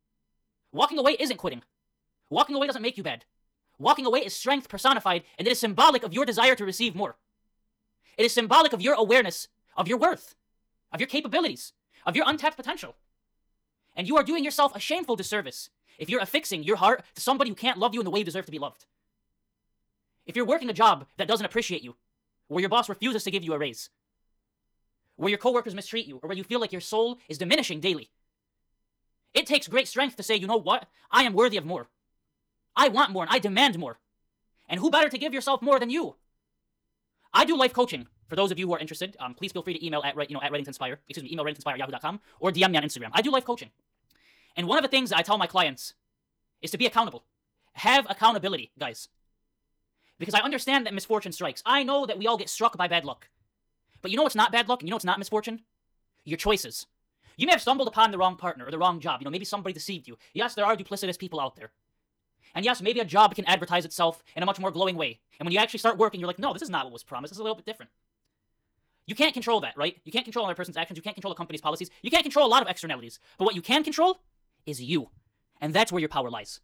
Walking away isn't quitting, walking away doesn't make you bad. Walking away is strength personified, and it is symbolic of your desire to receive more. It is symbolic of your awareness of your worth, of your capabilities, of your untapped potential. And you are doing yourself a shameful disservice if you're affixing your heart to somebody who can't love you in the way you deserve to be loved. If you're working a job that doesn't appreciate you, where your boss refuses to give you a raise, where your co workers mistreat you, or where you feel like your soul is diminishing daily, it takes great strength to say, you know what? I am worthy of more. I want more and I demand more. And who better to give yourself more than you? I do life coaching for those of you who are interested um, please feel free to email at right you know at writing to Inspire, excuse me email writing to inspire at yahoo.com or DM me on Instagram I do life coaching and one of the things that I tell my clients is to be accountable have accountability guys because I understand that misfortune strikes I know that we all get struck by bad luck but you know what's not bad luck and you know it's not misfortune your choices you may have stumbled upon the wrong partner or the wrong job you know maybe somebody deceived you yes there are duplicitous people out there and yes maybe a job can advertise itself in a much more glowing way and when you actually start working you're like no this is not what was promised this is a little bit different you can't control that, right? You can't control another person's actions. You can't control a company's policies. You can't control a lot of externalities. But what you can control is you. And that's where your power lies.